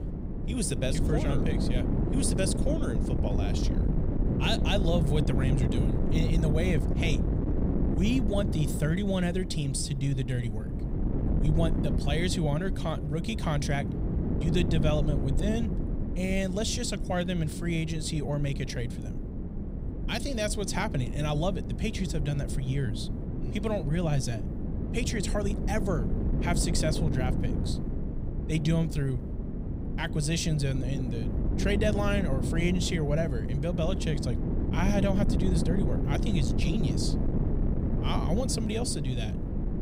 he was the best two first corner round picks yeah he was the best corner in football last year i, I love what the rams are doing in, in the way of hey we want the 31 other teams to do the dirty work we want the players who honor rookie contract do the development within and let's just acquire them in free agency or make a trade for them i think that's what's happening and i love it the patriots have done that for years mm-hmm. people don't realize that Patriots hardly ever have successful draft picks. They do them through acquisitions in the, in the trade deadline or free agency or whatever. And Bill Belichick's like, I don't have to do this dirty work. I think it's genius. I, I want somebody else to do that.